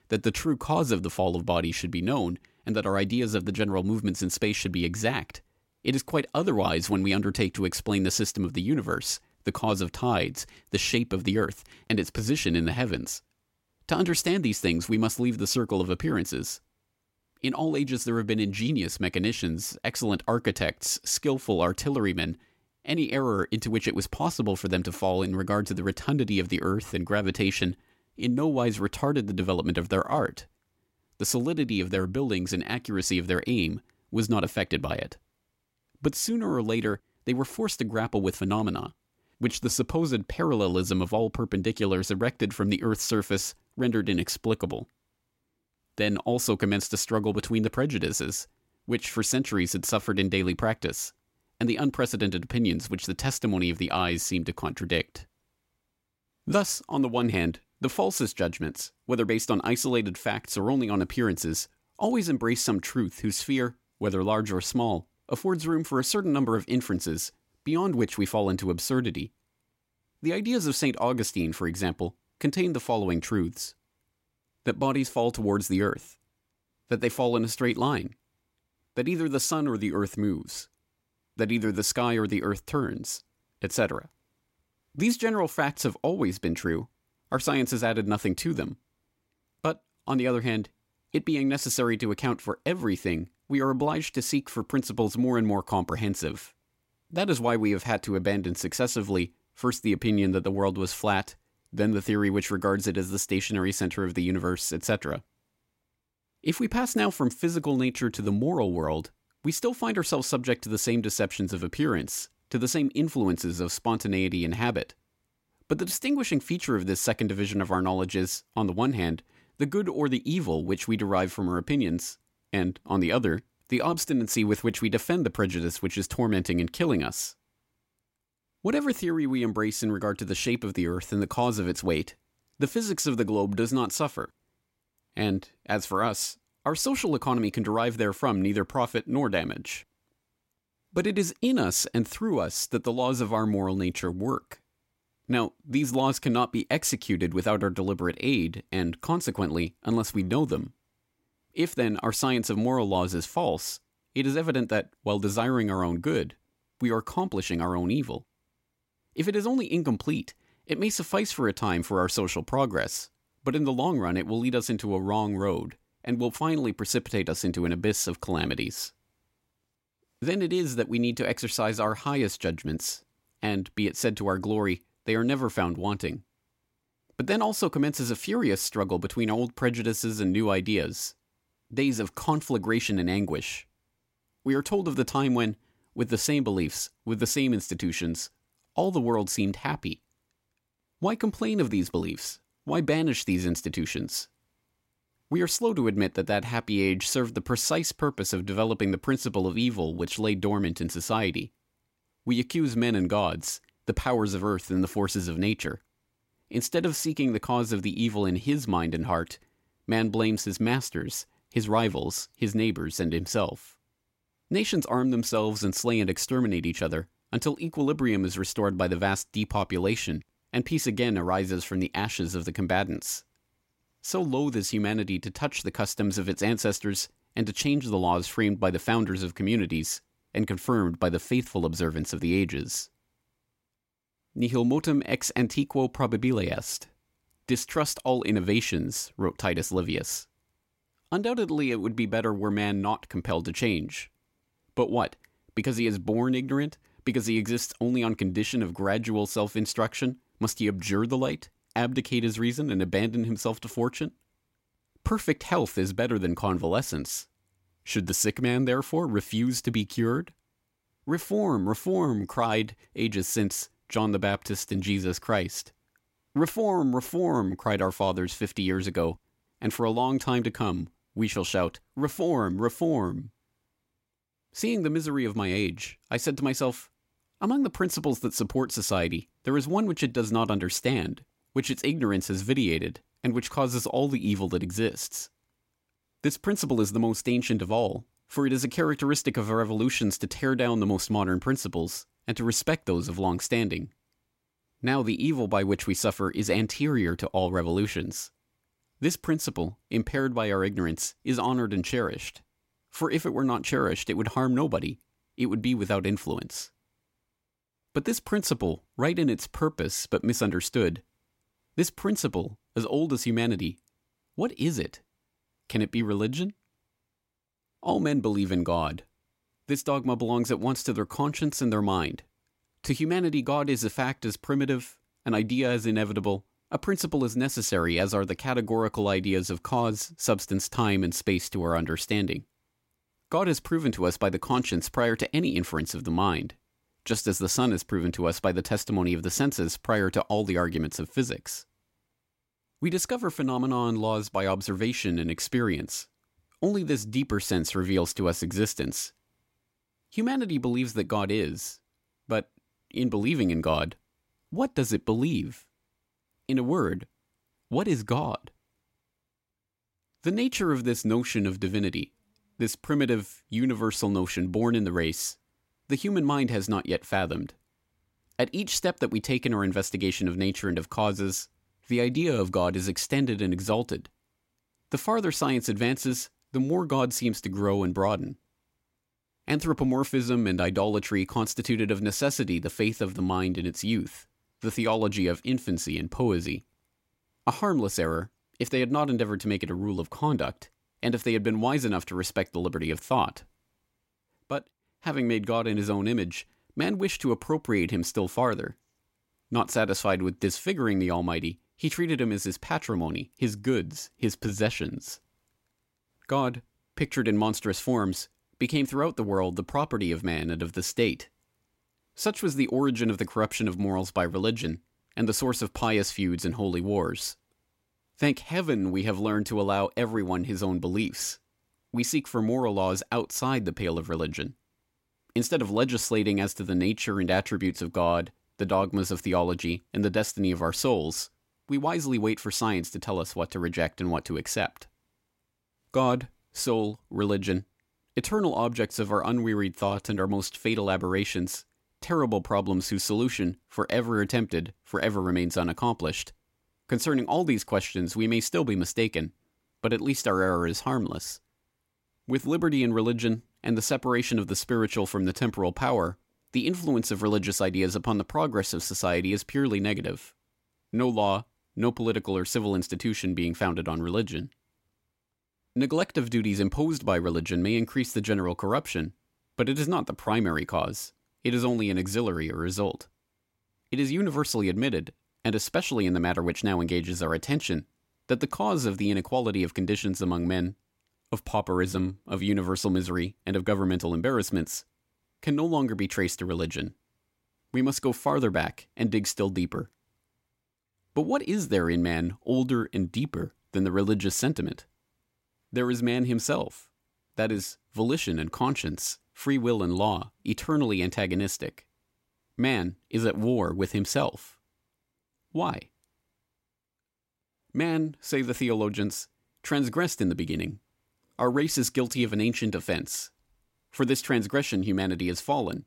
that the true cause of the fall of bodies should be known, and that our ideas of the general movements in space should be exact. It is quite otherwise when we undertake to explain the system of the universe, the cause of tides, the shape of the earth, and its position in the heavens. To understand these things, we must leave the circle of appearances. In all ages, there have been ingenious mechanicians, excellent architects, skillful artillerymen. Any error into which it was possible for them to fall in regard to the rotundity of the earth and gravitation in no wise retarded the development of their art. The solidity of their buildings and accuracy of their aim was not affected by it. But sooner or later they were forced to grapple with phenomena, which the supposed parallelism of all perpendiculars erected from the earth's surface rendered inexplicable. Then also commenced a struggle between the prejudices, which for centuries had suffered in daily practice, and the unprecedented opinions which the testimony of the eyes seemed to contradict. Thus, on the one hand, the falsest judgments, whether based on isolated facts or only on appearances, always embrace some truth whose sphere, whether large or small, affords room for a certain number of inferences beyond which we fall into absurdity. The ideas of St. Augustine, for example, contain the following truths that bodies fall towards the earth, that they fall in a straight line, that either the sun or the earth moves, that either the sky or the earth turns, etc. These general facts have always been true. Our science has added nothing to them. But, on the other hand, it being necessary to account for everything, we are obliged to seek for principles more and more comprehensive. That is why we have had to abandon successively first the opinion that the world was flat, then the theory which regards it as the stationary center of the universe, etc. If we pass now from physical nature to the moral world, we still find ourselves subject to the same deceptions of appearance, to the same influences of spontaneity and habit. But the distinguishing feature of this second division of our knowledge is, on the one hand, the good or the evil which we derive from our opinions, and, on the other, the obstinacy with which we defend the prejudice which is tormenting and killing us. Whatever theory we embrace in regard to the shape of the earth and the cause of its weight, the physics of the globe does not suffer. And, as for us, our social economy can derive therefrom neither profit nor damage. But it is in us and through us that the laws of our moral nature work. Now, these laws cannot be executed without our deliberate aid, and consequently, unless we know them. If, then, our science of moral laws is false, it is evident that, while desiring our own good, we are accomplishing our own evil. If it is only incomplete, it may suffice for a time for our social progress, but in the long run it will lead us into a wrong road, and will finally precipitate us into an abyss of calamities. Then it is that we need to exercise our highest judgments, and, be it said to our glory, they are never found wanting but then also commences a furious struggle between old prejudices and new ideas days of conflagration and anguish we are told of the time when with the same beliefs with the same institutions all the world seemed happy why complain of these beliefs why banish these institutions we are slow to admit that that happy age served the precise purpose of developing the principle of evil which lay dormant in society we accuse men and gods the powers of earth and the forces of nature instead of seeking the cause of the evil in his mind and heart man blames his masters his rivals his neighbors and himself nations arm themselves and slay and exterminate each other until equilibrium is restored by the vast depopulation and peace again arises from the ashes of the combatants so loath is humanity to touch the customs of its ancestors and to change the laws framed by the founders of communities and confirmed by the faithful observance of the ages Nihil motum ex antiquo probabilest. Distrust all innovations, wrote Titus Livius. Undoubtedly it would be better were man not compelled to change. But what? Because he is born ignorant? Because he exists only on condition of gradual self instruction? Must he abjure the light, abdicate his reason, and abandon himself to fortune? Perfect health is better than convalescence. Should the sick man, therefore, refuse to be cured? Reform! Reform! cried, ages since, John the Baptist and Jesus Christ. Reform, reform, cried our fathers fifty years ago, and for a long time to come we shall shout, Reform, reform. Seeing the misery of my age, I said to myself, Among the principles that support society, there is one which it does not understand, which its ignorance has vitiated, and which causes all the evil that exists. This principle is the most ancient of all, for it is a characteristic of our revolutions to tear down the most modern principles. And to respect those of long standing. Now, the evil by which we suffer is anterior to all revolutions. This principle, impaired by our ignorance, is honored and cherished, for if it were not cherished, it would harm nobody, it would be without influence. But this principle, right in its purpose but misunderstood, this principle, as old as humanity, what is it? Can it be religion? All men believe in God. This dogma belongs at once to their conscience and their mind. To humanity, God is a fact as primitive, an idea as inevitable, a principle as necessary as are the categorical ideas of cause, substance, time, and space to our understanding. God is proven to us by the conscience prior to any inference of the mind, just as the sun is proven to us by the testimony of the senses prior to all the arguments of physics. We discover phenomena and laws by observation and experience. Only this deeper sense reveals to us existence. Humanity believes that God is, but in believing in God, what does it believe? In a word, what is God? The nature of this notion of divinity, this primitive, universal notion born in the race, the human mind has not yet fathomed. At each step that we take in our investigation of nature and of causes, the idea of God is extended and exalted. The farther science advances, the more God seems to grow and broaden. Anthropomorphism and idolatry constituted of necessity the faith of the mind in its youth, the theology of infancy and in poesy. A harmless error, if they had not endeavored to make it a rule of conduct, and if they had been wise enough to respect the liberty of thought. But, having made God in his own image, man wished to appropriate him still farther. Not satisfied with disfiguring the Almighty, he treated him as his patrimony, his goods, his possessions. God, pictured in monstrous forms, Became throughout the world the property of man and of the state. Such was the origin of the corruption of morals by religion, and the source of pious feuds and holy wars. Thank heaven we have learned to allow everyone his own beliefs. We seek for moral laws outside the pale of religion. Instead of legislating as to the nature and attributes of God, the dogmas of theology, and the destiny of our souls, we wisely wait for science to tell us what to reject and what to accept. God, soul, religion, eternal objects of our unwearied thought and our most fatal aberrations terrible problems whose solution forever attempted forever remains unaccomplished concerning all these questions we may still be mistaken but at least our error is harmless with liberty and religion and the separation of the spiritual from the temporal power the influence of religious ideas upon the progress of society is purely negative no law no political or civil institution being founded on religion Neglect of duties imposed by religion may increase the general corruption, but it is not the primary cause. it is only an auxiliary or result. It is universally admitted, and especially in the matter which now engages our attention, that the cause of the inequality of conditions among men, of pauperism, of universal misery and of governmental embarrassments, can no longer be traced to religion. We must go farther back and dig still deeper. But what is there in man older and deeper than the religious sentiment? There is man himself, that is, volition and conscience, free will and law, eternally antagonistic. Man is at war with himself. Why? Man, say the theologians, transgressed in the beginning. Our race is guilty of an ancient offense. For this transgression, humanity has fallen.